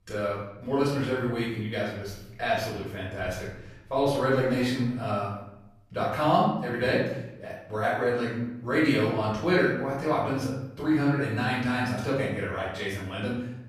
more listeners every week, and you guys are just f- absolutely fantastic. Follow us at redlegnation.com uh, every day. We're at redleg radio on Twitter. Boy, I tell you, what, I've done this uh, 309 times, and I still can't get it right, Jason Linden.